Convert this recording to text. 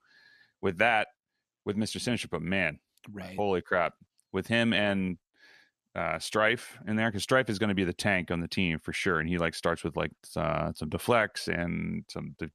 with that with Mr. Sinister, but man, right. holy crap. With him and uh, Strife in there, because Strife is going to be the tank on the team for sure. And he like starts with like uh, some deflects and some